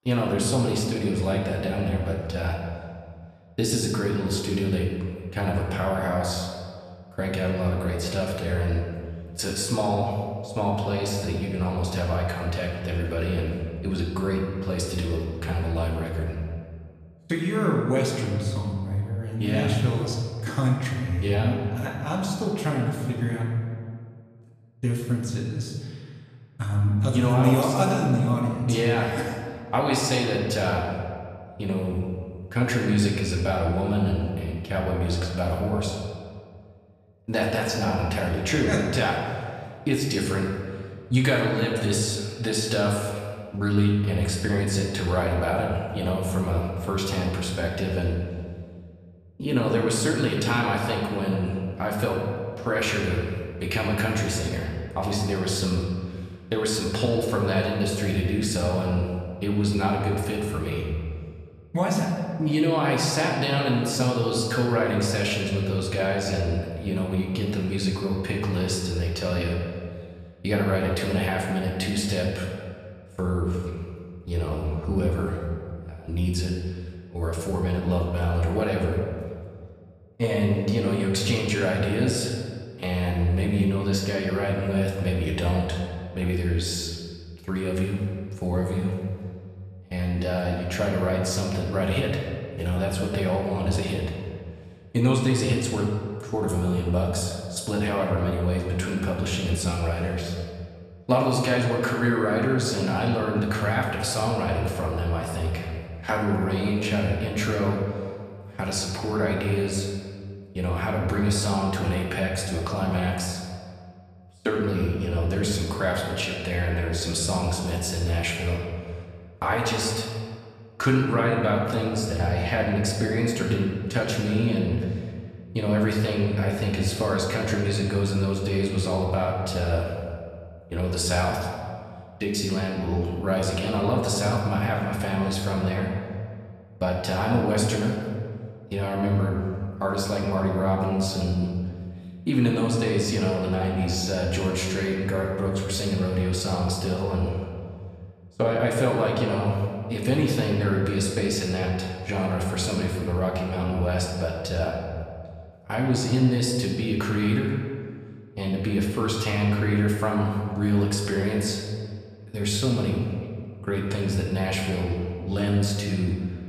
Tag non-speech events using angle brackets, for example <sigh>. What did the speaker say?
you know there's so many studios like that down there but uh, this is a great little studio they kind of a powerhouse crank out a lot of great stuff there and it's a small small place that you can almost have eye contact with everybody and it was a great place to do a kind of a live record so you're a western songwriter in yeah. nashville's country yeah and I, i'm still trying to figure out differences um, other, you know, than the, always... other than the audience yeah <laughs> I always say that uh, you know country music is about a woman and, and cowboy music is about a horse. That that's not entirely true, <laughs> but uh, it's different. You got to live this this stuff really and experience it to write about it. You know, from a firsthand perspective. And you know, there was certainly a time I think when I felt pressure to become a country singer. Obviously, there was some there was some pull from that industry to do so, and it was not a good fit for me. why is that? you know, i sat down in some of those co-writing sessions with those guys, and you know, we get the music roll pick list, and they tell you, you got to write a two and a half minute two-step for, you know, whoever uh, needs it, or a four-minute love ballad or whatever. and, you know, you exchange your ideas, and maybe you know this guy you're writing with, maybe you don't. maybe there's three of you, four of you. And uh, you try to write something, write a hit. You know that's what they all want is a hit. In those days, a hit's worth quarter of a million bucks, split however many ways between publishing and songwriters. A lot of those guys were career writers, and I learned the craft of songwriting from them. I think how to arrange, how to intro, how to support ideas. You know how to bring a song to an apex, to a climax. Certainly, you know there's some craftsmanship there, and there's some songsmiths in Nashville. I just couldn't write about things that I hadn't experienced or didn't touch me, and you know everything I think, as far as country music goes in those days was all about uh you know the South Dixieland will rise again. I love the south, my half my family's from there, but uh, I'm a westerner, you know I remembered artists like Marty Robbins and even in those days you know in the nineties uh, George Strait and Garth Brooks were singing rodeo songs still and so I, I felt like, you know, if anything, there would be a space in that genre for somebody from the Rocky Mountain West. But uh I was in this to be a creator and to be a first-hand creator from real experience. There's so many great things that Nashville lends to